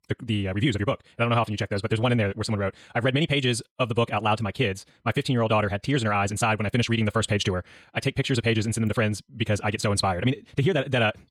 the, the uh, reviews of your book. And I don't know how often you check those, but there's one in there where someone wrote, I've read many pages of the book out loud to my kids. My 15 year old daughter had tears in her eyes inside when I finished reading the first page to her. I take pictures of pages and send them to friends because I get so inspired. I mean, to hear that, that, uh,